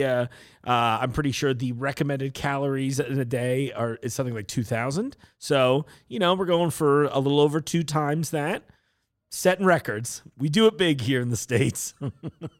uh, I'm pretty sure the recommended calories in a day are is something like two thousand. So, you know, we're going for a little over two times that. Setting records. We do it big here in the states.